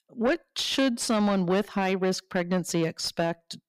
What should someone with high risk pregnancy expect